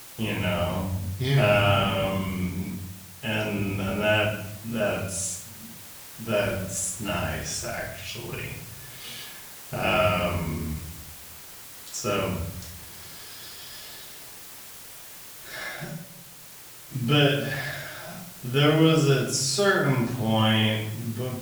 You know? Yeah. Um, and, and that, that's, that's nice actually. Um, so, but there was a certain point, but